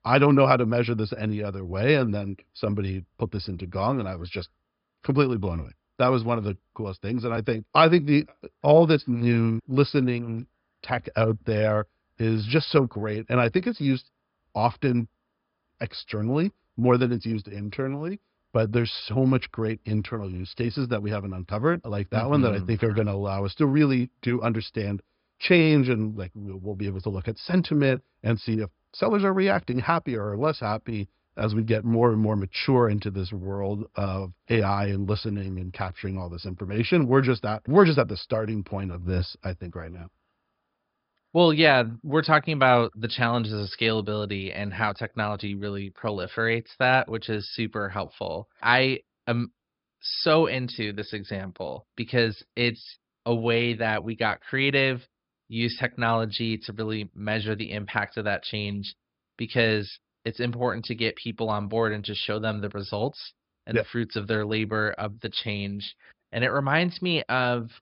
I don't know how to measure this any other way. And then somebody put this into Gong and I was just completely blown away. That was one of the coolest things. And I think, I think the, all this new listening tech out there is just so great. And I think it's used often externally more than it's used internally but there's so much great internal use cases that we haven't uncovered like that mm-hmm. one that i think are going to allow us to really do understand change and like we'll, we'll be able to look at sentiment and see if sellers are reacting happier or less happy as we get more and more mature into this world of ai and listening and capturing all this information we're just at we're just at the starting point of this i think right now well, yeah, we're talking about the challenges of scalability and how technology really proliferates that, which is super helpful. I am so into this example because it's a way that we got creative, use technology to really measure the impact of that change because it's important to get people on board and just show them the results and yeah. the fruits of their labor of the change. And it reminds me of